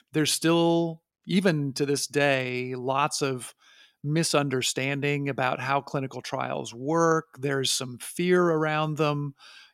there's still even to this day lots of misunderstanding about how clinical trials work there's some fear around them